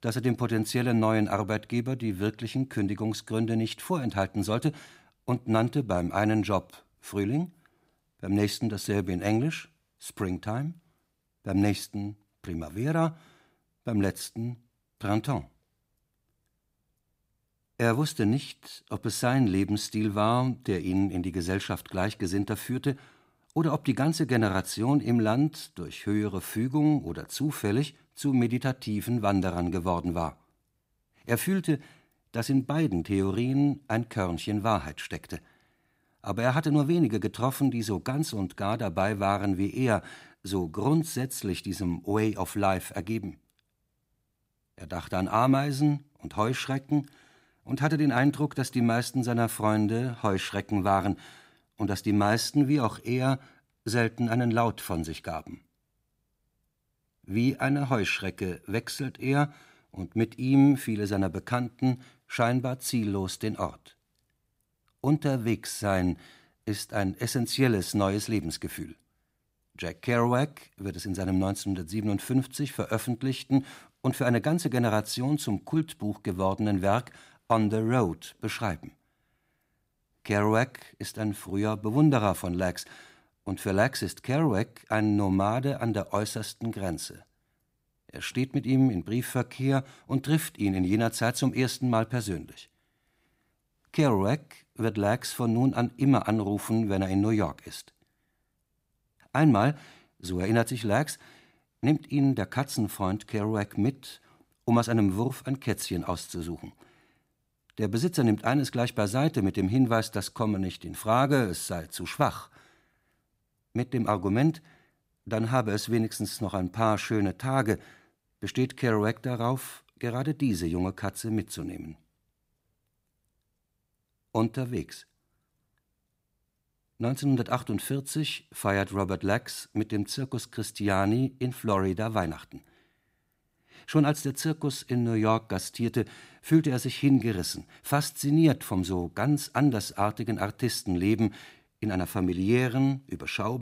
dass er dem potenziellen neuen Arbeitgeber die wirklichen Kündigungsgründe nicht vorenthalten sollte, und nannte beim einen Job Frühling, beim nächsten dasselbe in Englisch Springtime, beim nächsten Primavera, beim letzten Printemps. Er wusste nicht, ob es sein Lebensstil war, der ihn in die Gesellschaft gleichgesinnter führte, oder ob die ganze Generation im Land durch höhere Fügung oder zufällig, zu meditativen Wanderern geworden war. Er fühlte, dass in beiden Theorien ein Körnchen Wahrheit steckte, aber er hatte nur wenige getroffen, die so ganz und gar dabei waren wie er, so grundsätzlich diesem Way of Life ergeben. Er dachte an Ameisen und Heuschrecken und hatte den Eindruck, dass die meisten seiner Freunde Heuschrecken waren und dass die meisten, wie auch er, selten einen Laut von sich gaben. Wie eine Heuschrecke wechselt er und mit ihm viele seiner Bekannten scheinbar ziellos den Ort. Unterwegs sein ist ein essentielles neues Lebensgefühl. Jack Kerouac wird es in seinem 1957 veröffentlichten und für eine ganze Generation zum Kultbuch gewordenen Werk On the Road beschreiben. Kerouac ist ein früher Bewunderer von Lags, und für Lax ist Kerouac ein Nomade an der äußersten Grenze. Er steht mit ihm in Briefverkehr und trifft ihn in jener Zeit zum ersten Mal persönlich. Kerouac wird Lax von nun an immer anrufen, wenn er in New York ist. Einmal, so erinnert sich Lax, nimmt ihn der Katzenfreund Kerouac mit, um aus einem Wurf ein Kätzchen auszusuchen. Der Besitzer nimmt eines gleich beiseite mit dem Hinweis, das komme nicht in Frage, es sei zu schwach. Mit dem Argument, dann habe es wenigstens noch ein paar schöne Tage, besteht Kerouac darauf, gerade diese junge Katze mitzunehmen. Unterwegs. 1948 feiert Robert Lax mit dem Zirkus Christiani in Florida Weihnachten. Schon als der Zirkus in New York gastierte, fühlte er sich hingerissen, fasziniert vom so ganz andersartigen Artistenleben in einer familiären,